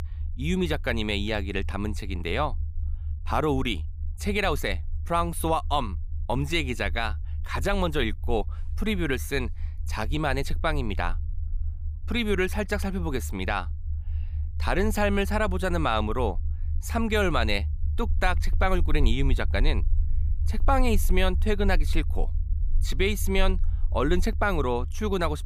이유미 작가님의 이야기를 담은 책인데요. 바로 우리 책이라우스의 프랑스와 엄 엄지의 기자가 가장 먼저 읽고 프리뷰를 쓴 자기만의 책방입니다. 프리뷰를 살짝 살펴보겠습니다. 다른 삶을 살아보자는 마음으로 3개월 만에 뚝딱 책방을 꾸린 이유미 작가는 책방에 있으면 퇴근하기 싫고 집에 있으면 얼른 책방으로 출근하고